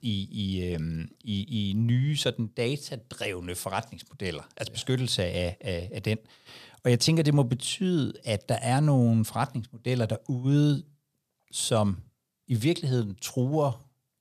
i, i, i, i nye sådan datadrevne forretningsmodeller, altså beskyttelse af, af, af den. Og jeg tænker, det må betyde, at der er nogle forretningsmodeller derude, som i virkeligheden truer